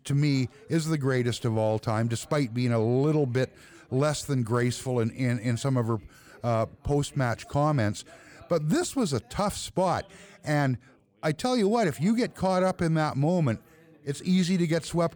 to me, is the greatest of all time, despite being a little bit less than graceful in, in, in some of her uh, post match comments. But this was a tough spot. And I tell you what, if you get caught up in that moment, it's easy to get